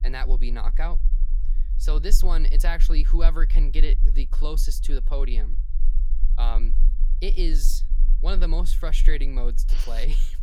and that will be knockout so this one it's actually whoever can get it the closest to the podium um it is one of the most frustrating modes to play